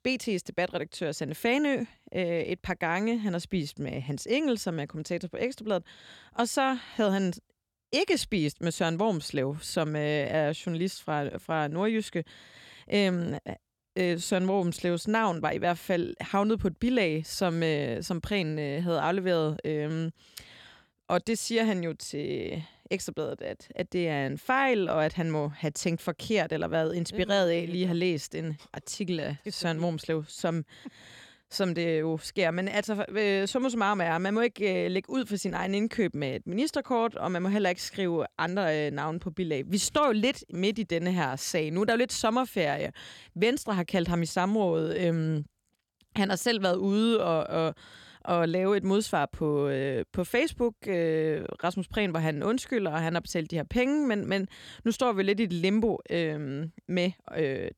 BT's debatredaktør Sanne Faneø et par gange. Han har spist med Hans Engel, som er kommentator på Ekstrabladet. Og så havde han ikke spist med Søren Wormslev, som er journalist fra Nordjyske. Søren Wormslevs navn var i hvert fald havnet på et bilag, som Præen havde afleveret. Og det siger han jo til ekstrabladet, at, at, det er en fejl, og at han må have tænkt forkert, eller været inspireret af, lige har læst en artikel af Søren Wormslev, som, som, det jo sker. Men altså, så må som man må ikke lægge ud for sin egen indkøb med et ministerkort, og man må heller ikke skrive andre navne på bilag. Vi står jo lidt midt i denne her sag nu. Der er jo lidt sommerferie. Venstre har kaldt ham i samrådet. Han har selv været ude og, og at lave et modsvar på, øh, på Facebook. Æ, Rasmus Prehn, hvor han undskylder, og han har betalt de her penge. Men, men nu står vi lidt i et limbo øh, med